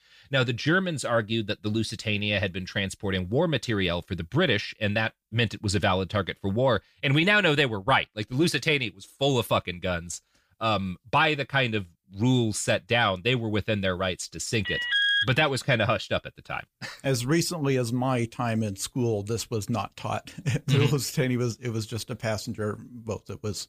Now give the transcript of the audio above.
Now, the Germans argued that the Lusitania had been transporting war material for the British, and that meant it was a valid target for war. And we now know they were right. Like, the Lusitania was full of fucking guns um, by the kind of Rules set down; they were within their rights to sink it, but that was kind of hushed up at the time. As recently as my time in school, this was not taught. it was, it was just a passenger boat that was